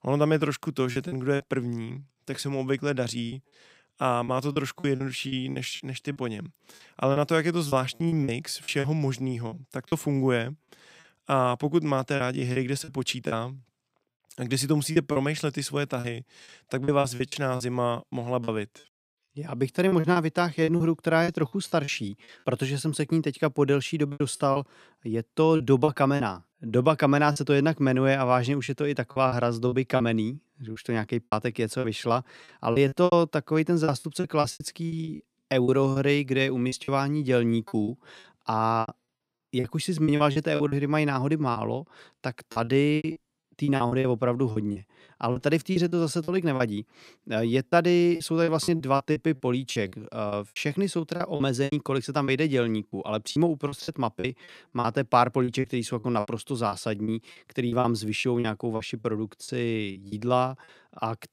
Ono tam je trošku to, že ten, kdo je první, tak se mu obvykle daří a má to trošku jednodušší než, než ty po něm. Ale na to, jak je to zvláštní mix všeho možného, tak to funguje. A pokud máte rádi hry, kde se počítá, a kde si to musíte promýšlet ty svoje tahy, tak by vás věčná zima mohla bavit. Já bych tady možná vytáhl jednu hru, která je trochu starší, protože jsem se k ní teďka po delší době dostal. Je to Doba kamená. Doba kamená se to jednak jmenuje a vážně už je to i taková hra z doby kamený, že už to nějaký pátek je, co vyšla, ale je to takový ten zástupce klasický eurohry, kde je umistování dělníků a jak už si zmiňoval, že ty eurohry mají náhody málo, tak tady náhody je opravdu hodně. Ale tady v týře to zase tolik nevadí. Je tady, jsou tady vlastně dva typy políček. Všechny jsou teda omezený, kolik se tam vejde dělníků, ale přímo uprostřed mapy máte pár políček, které jsou jako naprosto zásadní, které vám zvyšují nějakou vaši produkci jídla a